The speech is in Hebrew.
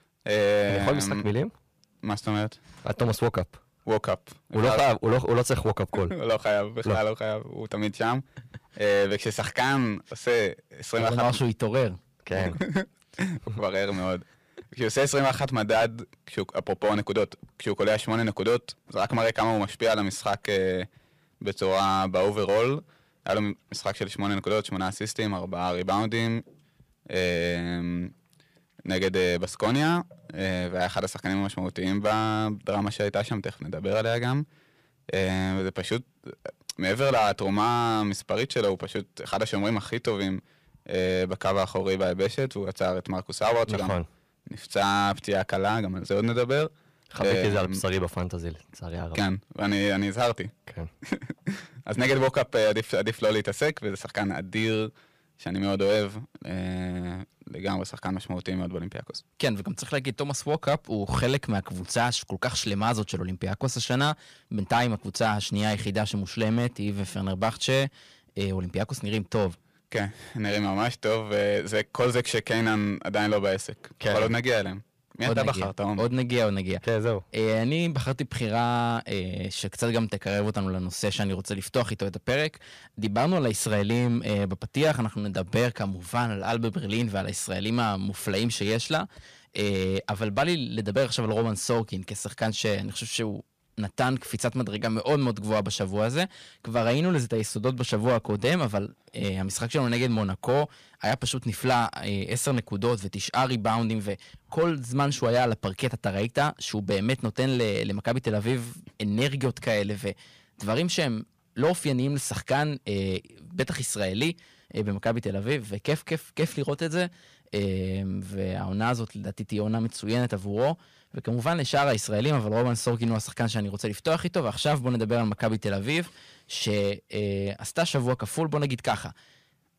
משחק מילים? מה זאת אומרת? על תומס ווקאפ. ווקאפ. הוא לא חייב, הוא לא צריך ווקאפ קול. הוא לא חייב, בכלל לא חייב, הוא תמיד שם. וכששחקן עושה 21... הוא אמר שהוא התעורר. כן. הוא כבר ער מאוד. כשהוא עושה 21 מדד, אפרופו הנקודות, כשהוא קולע 8 נקודות, זה רק מראה כמה הוא משפיע על המשחק בצורה, באוברול. היה לו משחק של 8 נקודות, 8 אסיסטים, 4 ריבאונדים. Euh, נגד uh, בסקוניה, uh, והיה אחד השחקנים המשמעותיים בדרמה שהייתה שם, תכף נדבר עליה גם. Uh, וזה פשוט, מעבר לתרומה המספרית שלו, הוא פשוט אחד השומרים הכי טובים uh, בקו האחורי ביבשת, והוא עצר את מרקוס האווארד שלו. נכון. שלום. נפצע פציעה קלה, גם על זה עוד נדבר. חבקי uh, זה הם... על בשרי בפנטזי, לצערי הרב. כן, ואני הזהרתי. כן. אז נגד ווקאפ עדיף, עדיף לא להתעסק, וזה שחקן אדיר. שאני מאוד אוהב, לגמרי שחקן משמעותי מאוד באולימפיאקוס. כן, וגם צריך להגיד, תומאס ווקאפ הוא חלק מהקבוצה הכל כך שלמה הזאת של אולימפיאקוס השנה. בינתיים הקבוצה השנייה היחידה שמושלמת, היא ופרנר בכצ'ה, אולימפיאקוס נראים טוב. כן, נראים ממש טוב, וכל זה כשקיינן עדיין לא בעסק. כן. כל עוד נגיע אליהם. עוד, אתה נגיע, בחרת, עוד, עוד נגיע, עוד נגיע, עוד נגיע. כן, זהו. Uh, אני בחרתי בחירה uh, שקצת גם תקרב אותנו לנושא שאני רוצה לפתוח איתו את הפרק. דיברנו על הישראלים uh, בפתיח, אנחנו נדבר כמובן על אלבא ברלין ועל הישראלים המופלאים שיש לה, uh, אבל בא לי לדבר עכשיו על רובן סורקין כשחקן שאני חושב שהוא... נתן קפיצת מדרגה מאוד מאוד גבוהה בשבוע הזה. כבר ראינו לזה את היסודות בשבוע הקודם, אבל אה, המשחק שלנו נגד מונקו היה פשוט נפלא, אה, עשר נקודות ותשעה ריבאונדים, וכל זמן שהוא היה על הפרקטה תראית, שהוא באמת נותן למכבי תל אביב אנרגיות כאלה, ודברים שהם לא אופייניים לשחקן, אה, בטח ישראלי, אה, במכבי תל אביב, וכיף כיף, כיף, כיף לראות את זה, אה, והעונה הזאת לדעתי תהיה עונה מצוינת עבורו. וכמובן לשאר הישראלים, אבל רובן סורקין הוא השחקן שאני רוצה לפתוח איתו, ועכשיו בוא נדבר על מכבי תל אביב, שעשתה שבוע כפול, בוא נגיד ככה.